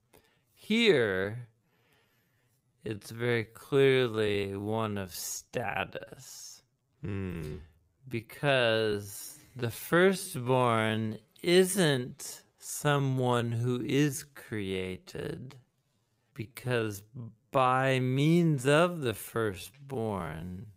Here, it's very clearly one of status. Mm because the firstborn isn't someone who is created because by means of the firstborn